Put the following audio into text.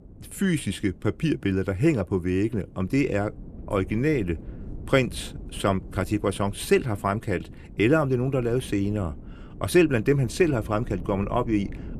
fysiske papirbilleder, der hænger på væggene, om det er originale prins, som Cartier-Bresson selv har fremkaldt, eller om det er nogen, der har lavet senere. Og selv blandt dem, han selv har fremkaldt, går man op i,